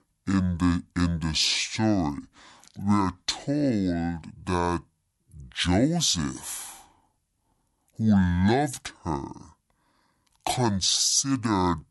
in the in the story we are told that joseph who loved her considered